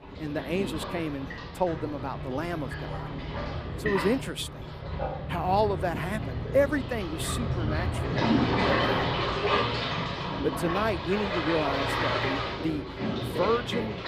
And the angels came and told them about the Lamb of God. So it was interesting how all of that happened. Everything was supernatural about it. But tonight, we need to realize that the, the virgin